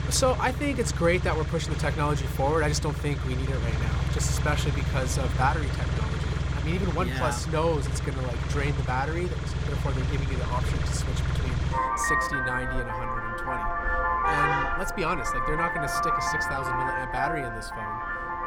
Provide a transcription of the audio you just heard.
So I think it's great that we're pushing the technology forward. I just don't think we need it right now, just especially because of battery technology. I mean, even OnePlus yeah. knows it's going to like drain the battery. therefore they're giving you the option to switch between 60, 90, and 120. And let's be honest, like they're not gonna stick a 6000 milliamp battery in this phone.